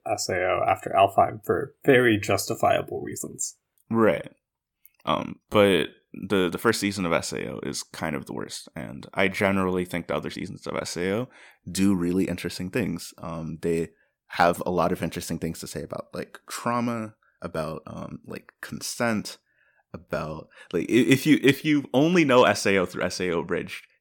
sao after alpha for very justifiable reasons right um, but the, the first season of sao is kind of the worst and i generally think the other seasons of sao do really interesting things um, they have a lot of interesting things to say about like trauma about um, like consent about like if you if you only know SAO through SAO Bridge